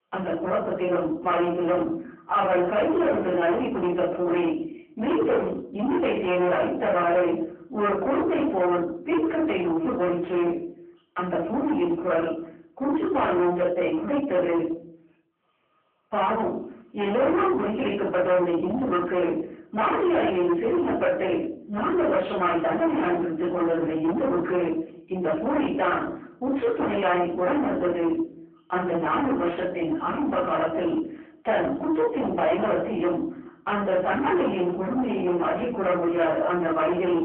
அந்த குழப்பத்திலும் மலைப்பிலும் அவள் கையிலிருந்து நழுவி குதித்த பூனை மீண்டும் இந்துவை தேடி அழைத்தவாறு ஒரு குழந்தை போல் பின்கட்டை நோக்கி ஓடிற்று அந்த பூனையின் குரல் குஞ்சுமால் நஞ்சத்தை குடைத்தது பாவம் எல்லோராலும் ஒதுக்கி வைக்கப்பட்டிருந்த இந்துவுக்கு மாடி அறையில் சிறையிடப்பட்டு நாலு வருஷமாய் தண்டனை அனுபவித்துக் கொண்டிருந்த இந்துவுக்கு இந்த பூனை தான் உற்று துணையாய் உடனிருந்தது அந்த நாலு வருஷத்தின் ஆரம்ப காலத்தில் தன் குற்றத்தின் பயங்கரத்தையும் அந்த தண்டனையின் கொடுமையையும் அறியக்கூட முடியாத அந்த வயதில்